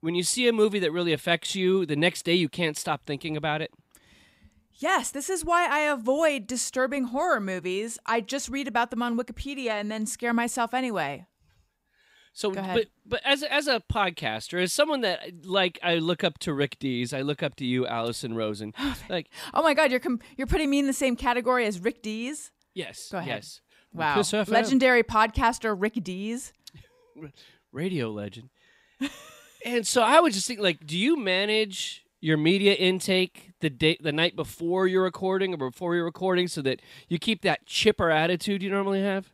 when you see a movie that really affects you, the next day you can't stop thinking about it. Yes, this is why I avoid disturbing horror movies. I just read about them on Wikipedia and then scare myself anyway. So, Go ahead. but but as a, as a podcaster, as someone that like I look up to Rick D's, I look up to you, Allison Rosen. Like, oh my God, you're you're putting me in the same category as Rick D's. Yes. Go ahead. Yes. Wow. Legendary out. podcaster Rick Dees. Radio legend. and so I was just thinking like do you manage your media intake the day the night before you're recording or before you're recording so that you keep that chipper attitude you normally have?